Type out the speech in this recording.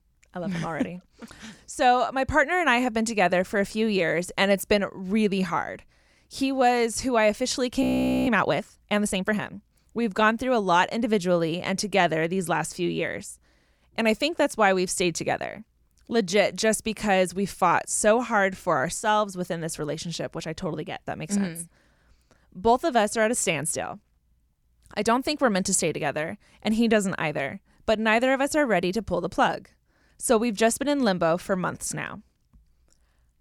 i love him already so my partner and i have been together for a few years and it's been really hard he was who i officially came out with and the same for him We've gone through a lot individually and together these last few years. And I think that's why we've stayed together. Legit, just because we fought so hard for ourselves within this relationship, which I totally get. That makes mm-hmm. sense. Both of us are at a standstill. I don't think we're meant to stay together, and he doesn't either. But neither of us are ready to pull the plug. So we've just been in limbo for months now.